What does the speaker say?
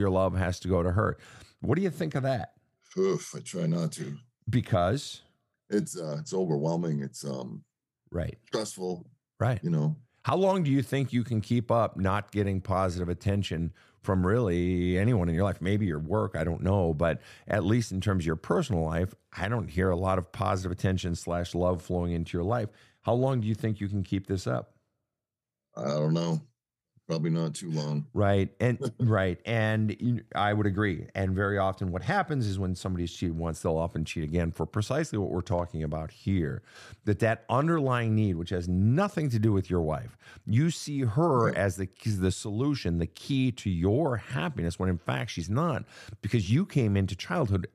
love has to go to her. What do you think of that? Oof, I try not to, because. It's uh, it's overwhelming. It's um, right stressful. Right, you know. How long do you think you can keep up not getting positive attention from really anyone in your life? Maybe your work, I don't know, but at least in terms of your personal life, I don't hear a lot of positive attention slash love flowing into your life. How long do you think you can keep this up? I don't know probably not too long. Right. And right. And I would agree. And very often what happens is when somebody's cheats once, they'll often cheat again for precisely what we're talking about here, that that underlying need which has nothing to do with your wife. You see her right. as the as the solution, the key to your happiness when in fact she's not because you came into childhood